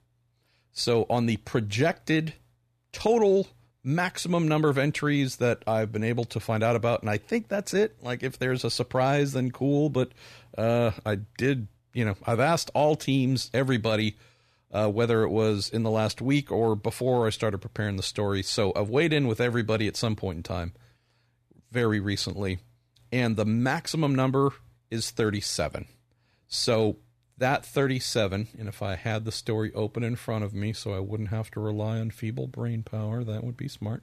So, on the projected total maximum number of entries that I've been able to find out about, and I think that's it. Like, if there's a surprise, then cool. But uh, I did, you know, I've asked all teams, everybody, uh, whether it was in the last week or before I started preparing the story. So, I've weighed in with everybody at some point in time very recently. And the maximum number is 37. So,. That thirty-seven, and if I had the story open in front of me, so I wouldn't have to rely on feeble brain power, that would be smart.